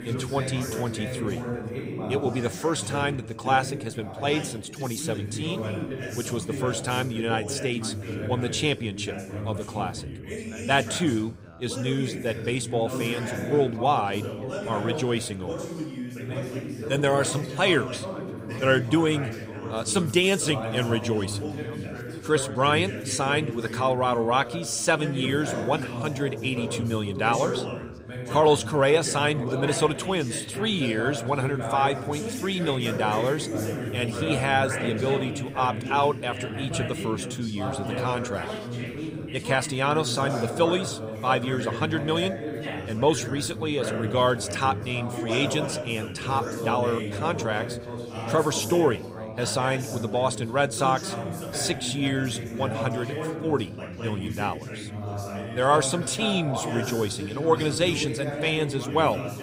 in 2023. It will be the first time that the Classic has been played since 2017, which was the first time the United States won the championship of the Classic. That, too, is news that baseball fans worldwide are rejoicing over. Then there are some players that are doing uh, some dancing and rejoicing. Chris Bryant signed with the Colorado Rockies, seven years, $182 million. Carlos Correa signed with the Minnesota Twins, three years, $105.3 million, and he has the ability to opt out after each of the first two years of the contract. Nick Castellanos signed with the Phillies, five years, $100 million. And most recently, as it regards top name free agents and top dollar contracts, Trevor Story has signed with the Boston Red Sox. Six years, $140 million. There are some teams rejoicing and organizations and fans as well.